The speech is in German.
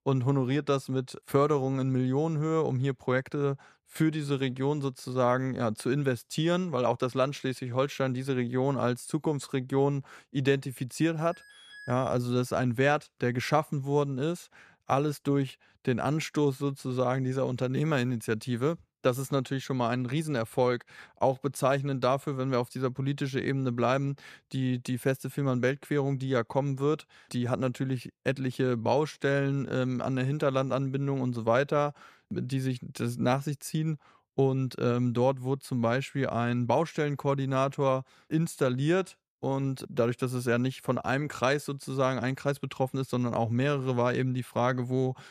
und honoriert das mit Förderungen in Millionenhöhe, um hier Projekte für diese Region sozusagen ja, zu investieren, weil auch das Land Schleswig-Holstein diese Region als Zukunftsregion identifiziert hat. Ja, also das ist ein Wert, der geschaffen worden ist, alles durch den Anstoß sozusagen dieser Unternehmerinitiative. Das ist natürlich schon mal ein Riesenerfolg, auch bezeichnend dafür, wenn wir auf dieser politischen Ebene bleiben. Die die feste Firma Weltquerung, die ja kommen wird, die hat natürlich etliche Baustellen ähm, an der Hinterlandanbindung und so weiter, die sich das nach sich ziehen. Und ähm, dort wurde zum Beispiel ein Baustellenkoordinator installiert. Und dadurch, dass es ja nicht von einem Kreis sozusagen ein Kreis betroffen ist, sondern auch mehrere, war eben die Frage, wo